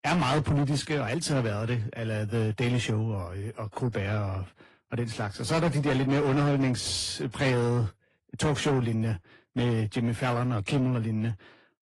er meget politiske og altid har været det, eller The Daily Show og, og Colbert og, og den slags. Og så er der de der lidt mere underholdningsprægede talkshow linje med Jimmy Fallon og Kimmel og lignende.